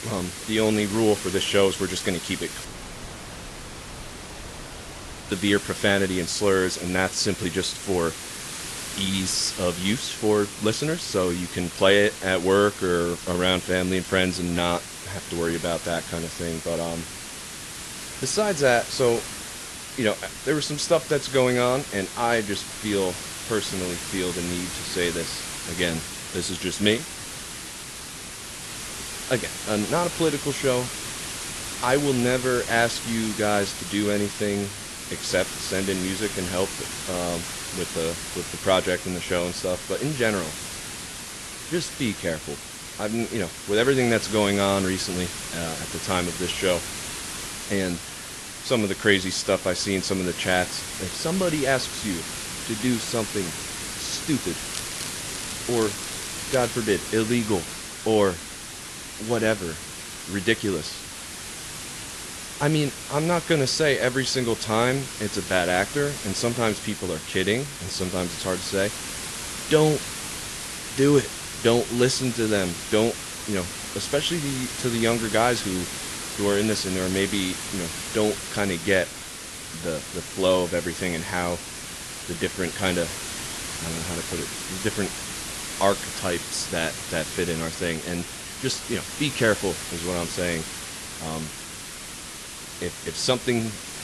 um, the only rule for this show is we're just going to keep it clean severe profanity and slurs and that's simply just for ease of use for listeners so you can play it at work or around family and friends and not have to worry about that kind of thing but um besides that so you know there was some stuff that's going on and i just feel personally feel the need to say this again this is just me again uh, not a political show i will never ask you guys to do anything except send in music and help um, with, the, with the project and the show and stuff but in general just be careful i've you know with everything that's going on recently uh, at the time of this show and some of the crazy stuff I see in some of the chats. If somebody asks you to do something stupid or, God forbid, illegal or whatever, ridiculous, I mean, I'm not going to say every single time it's a bad actor. And sometimes people are kidding and sometimes it's hard to say. Don't do it. Don't listen to them. Don't, you know, especially to, to the younger guys who who are in this and or maybe you know don't kind of get the the flow of everything and how the different kind of I don't know how to put it the different archetypes that that fit in our thing and just you know be careful is what I'm saying um if if something